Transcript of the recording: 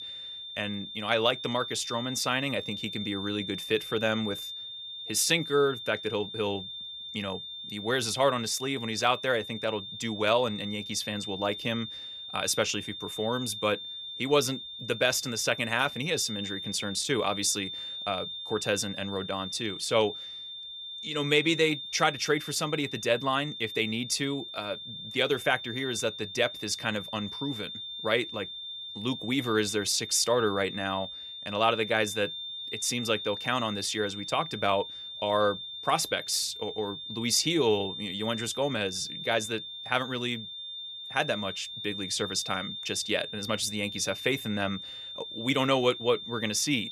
And you know, I like the Marcus Stroman signing. I think he can be a really good fit for them with his sinker. The fact that he'll he'll you know he wears his heart on his sleeve when he's out there. I think that'll do well, and, and Yankees fans will like him, uh, especially if he performs. But he wasn't the best in the second half, and he has some injury concerns too, obviously, uh, Cortez and, and Rodon too. So, you know, maybe they try to trade for somebody at the deadline if they need to. Uh, the other factor here is that the depth is kind of unproven, right? Like Luke Weaver is their sixth starter right now, and a lot of the guys that it seems like they'll count on this year, as we talked about, are prospects or, or Luis Gil, Juandras you know, Gomez, guys that haven't really. Had that much big league service time just yet, and as much as the Yankees have faith in them, we don't know what what we're going to see